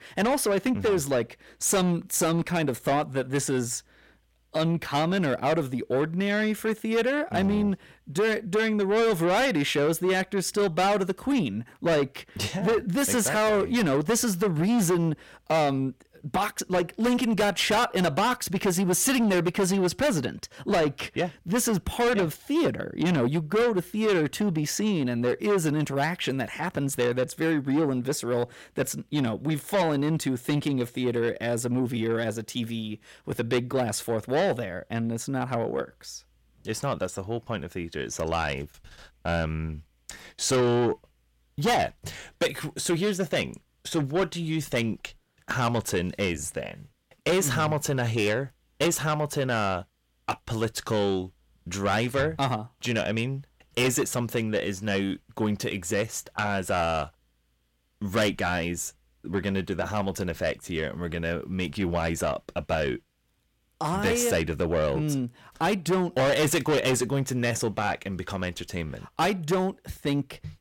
And also I think mm-hmm. there's like some, some kind of thought that this is uncommon or out of the ordinary for theater. Mm-hmm. I mean, during, during the Royal variety shows, the actors still bow to the queen. Like yeah, th- this exactly. is how, you know, this is the reason, um, box like Lincoln got shot in a box because he was sitting there because he was president like yeah. this is part yeah. of theater you know you go to theater to be seen and there is an interaction that happens there that's very real and visceral that's you know we've fallen into thinking of theater as a movie or as a TV with a big glass fourth wall there and it's not how it works it's not that's the whole point of theater it's alive um so yeah but so here's the thing so what do you think Hamilton is then is mm-hmm. Hamilton a hair is Hamilton a a political driver? Uh-huh. Do you know what I mean? Is it something that is now going to exist as a? Right, guys, we're going to do the Hamilton effect here, and we're going to make you wise up about I, this side of the world. Mm, I don't. Or is it going? Is it going to nestle back and become entertainment? I don't think